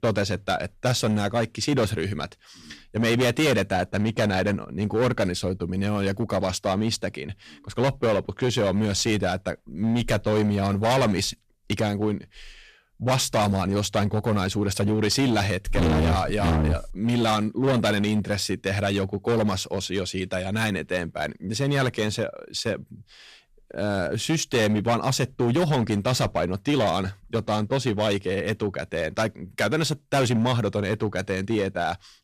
totesi, että, että tässä on nämä kaikki sidosryhmät ja me ei vielä tiedetä, että mikä näiden niin kuin organisoituminen on ja kuka vastaa mistäkin, koska loppujen lopuksi kyse on myös siitä, että mikä toimija on valmis, ikään kuin Vastaamaan jostain kokonaisuudesta juuri sillä hetkellä mm. Ja, ja, mm. ja millä on luontainen intressi tehdä joku kolmas osio siitä ja näin eteenpäin. Sen jälkeen se, se ö, systeemi vaan asettuu johonkin tasapainotilaan, jota on tosi vaikea etukäteen tai käytännössä täysin mahdoton etukäteen tietää